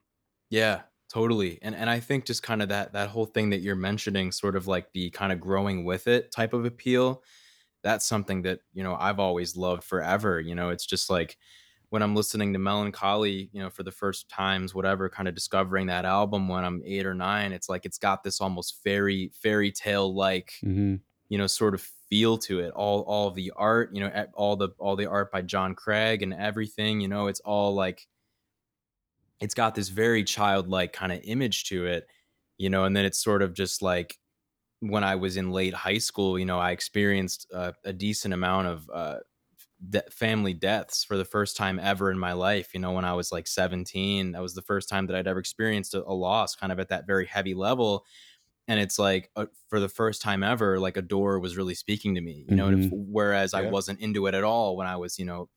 yeah totally and and i think just kind of that that whole thing that you're mentioning sort of like the kind of growing with it type of appeal that's something that you know i've always loved forever you know it's just like when I'm listening to Melancholy, you know, for the first times, whatever kind of discovering that album when I'm eight or nine, it's like it's got this almost fairy fairy tale like, mm-hmm. you know, sort of feel to it. All all the art, you know, all the all the art by John Craig and everything, you know, it's all like it's got this very childlike kind of image to it, you know. And then it's sort of just like when I was in late high school, you know, I experienced uh, a decent amount of. Uh, De- family deaths for the first time ever in my life, you know, when I was like 17. That was the first time that I'd ever experienced a, a loss, kind of at that very heavy level. And it's like a, for the first time ever, like a door was really speaking to me, you mm-hmm. know, whereas yeah. I wasn't into it at all when I was, you know,